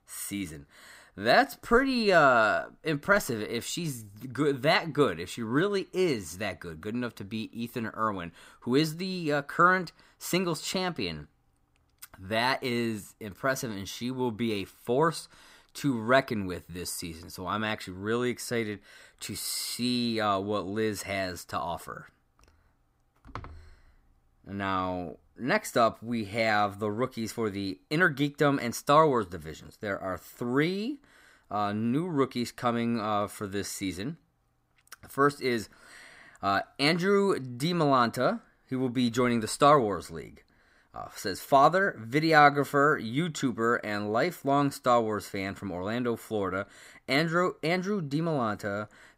season. That's pretty uh, impressive. If she's good, that good, if she really is that good, good enough to beat Ethan Irwin, who is the uh, current singles champion, that is impressive, and she will be a force to reckon with this season. So I'm actually really excited to see uh, what Liz has to offer. Now next up we have the rookies for the inner geekdom and star wars divisions there are three uh, new rookies coming uh, for this season the first is uh, andrew DiMolanta. who will be joining the star wars league uh, says father videographer youtuber and lifelong star wars fan from orlando florida andrew andrew DeMilanta